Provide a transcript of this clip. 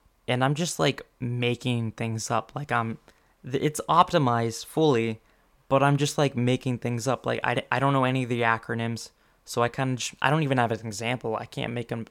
and i'm just like making things up like I'm, it's optimized fully but i'm just like making things up like i, I don't know any of the acronyms so i kind of i don't even have an example i can't make